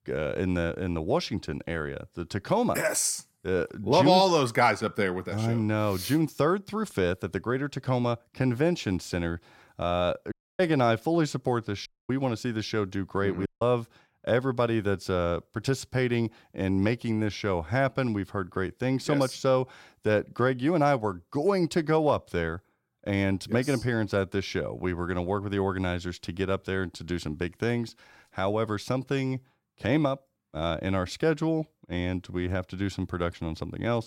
in the in the Washington area, the Tacoma. Yes, uh, June, love all those guys up there with that I show. No, June third through fifth at the Greater Tacoma Convention Center. Uh, Greg and I fully support this show. We want to see the show do great. Mm-hmm. love everybody that's uh, participating in making this show happen. We've heard great things, so yes. much so that Greg, you and I were going to go up there. And make yes. an appearance at this show. We were going to work with the organizers to get up there and to do some big things. However, something came up uh, in our schedule and we have to do some production on something